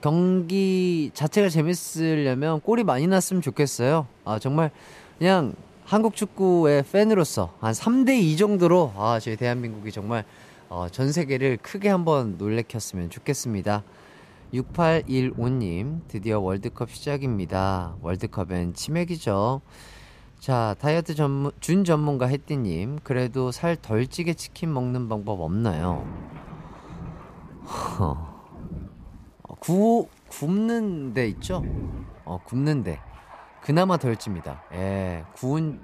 경기 자체가 재밌으려면 골이 많이 났으면 좋겠어요. 아, 정말 그냥 한국 축구의 팬으로서 한 3대 2 정도로, 아, 저희 대한민국이 정말, 어, 전 세계를 크게 한번 놀래켰으면 좋겠습니다. 6815님, 드디어 월드컵 시작입니다. 월드컵엔 치맥이죠. 자, 다이어트 전문, 준 전문가 햇띠님, 그래도 살덜 찌게 치킨 먹는 방법 없나요? 굽는데 있죠? 어, 굽는데. 그나마 덜 찝니다. 예, 구운,